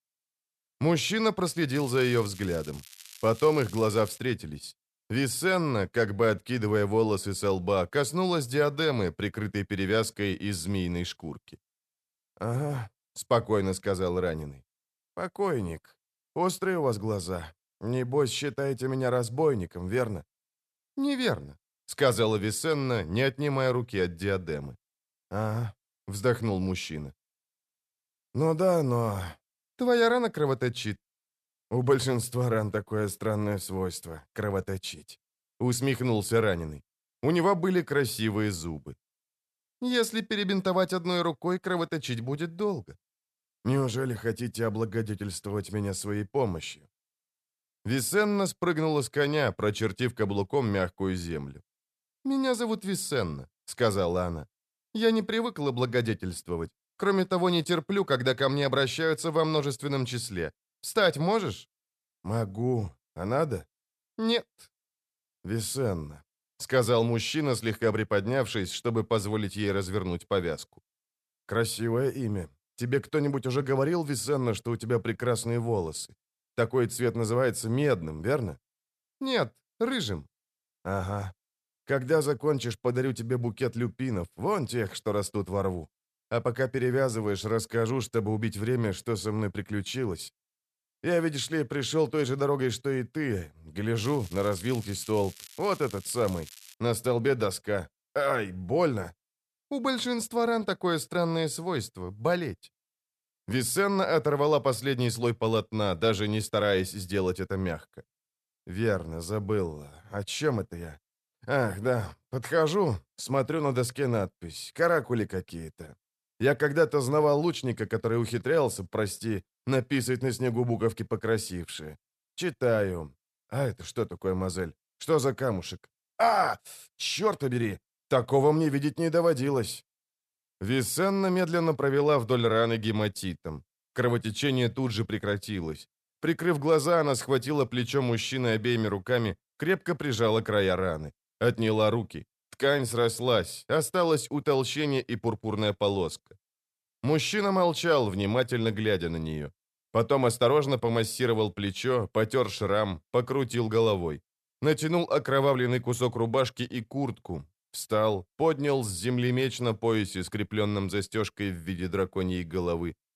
Мужчина проследил за ее взглядом. Потом их глаза встретились. Весенна, как бы откидывая волосы с лба, коснулась диадемы, прикрытой перевязкой из змеиной шкурки. Ага, спокойно сказал раненый. Покойник, острые у вас глаза. Небось, считаете меня разбойником, верно? Неверно, сказала весенна, не отнимая руки от диадемы. Ага, вздохнул мужчина. Ну да, но твоя рана кровоточит. «У большинства ран такое странное свойство — кровоточить», — усмехнулся раненый. «У него были красивые зубы». «Если перебинтовать одной рукой, кровоточить будет долго». «Неужели хотите облагодетельствовать меня своей помощью?» Весенна спрыгнула с коня, прочертив каблуком мягкую землю. «Меня зовут Висенна», — сказала она. «Я не привыкла благодетельствовать. Кроме того, не терплю, когда ко мне обращаются во множественном числе. Встать можешь? Могу. А надо? Нет. Весенна, сказал мужчина, слегка приподнявшись, чтобы позволить ей развернуть повязку. Красивое имя. Тебе кто-нибудь уже говорил, весенно, что у тебя прекрасные волосы? Такой цвет называется медным, верно? Нет, рыжим. Ага. Когда закончишь, подарю тебе букет люпинов, вон тех, что растут во рву. А пока перевязываешь, расскажу, чтобы убить время, что со мной приключилось. «Я, видишь ли, пришел той же дорогой, что и ты. Гляжу — на развилке столб. Вот этот самый. На столбе доска. Ай, больно!» «У большинства ран такое странное свойство — болеть». Весенна оторвала последний слой полотна, даже не стараясь сделать это мягко. «Верно, забыла. О чем это я? Ах, да, подхожу, смотрю на доске надпись. Каракули какие-то». Я когда-то знавал лучника, который ухитрялся, прости, написать на снегу буковки покрасившие. Читаю. А это что такое, мозель? Что за камушек? А! Черт убери! Такого мне видеть не доводилось. Весенна медленно провела вдоль раны гематитом. Кровотечение тут же прекратилось. Прикрыв глаза, она схватила плечо мужчины обеими руками, крепко прижала края раны. Отняла руки. Ткань срослась, осталось утолщение и пурпурная полоска. Мужчина молчал, внимательно глядя на нее. Потом осторожно помассировал плечо, потер шрам, покрутил головой. Натянул окровавленный кусок рубашки и куртку. Встал, поднял с земли меч на поясе, скрепленном застежкой в виде драконьей головы,